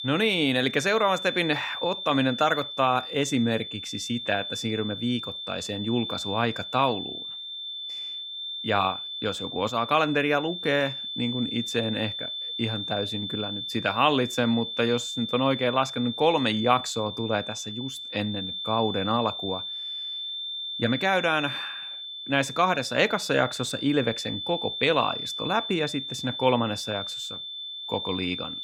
No niin, eli seuraavan stepin ottaminen tarkoittaa esimerkiksi sitä, että siirrymme viikoittaiseen julkaisuaikatauluun. Ja jos joku osaa kalenteria lukea, niin kuin itse en ehkä ihan täysin kyllä nyt sitä hallitse, mutta jos nyt on oikein laskenut kolme jaksoa tulee tässä just ennen kauden alkua. Ja me käydään näissä kahdessa ekassa jaksossa Ilveksen koko pelaajisto läpi ja sitten siinä kolmannessa jaksossa koko liigan